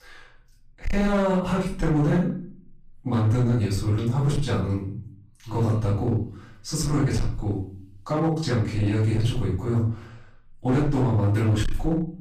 해야 하기 때문에 만드는 예술은 하고 싶지 않은 것 음. 같다고 스스로에게 자꾸 까먹지 않게 이야기해주고 있고요. 오랫동안 만들고 싶고,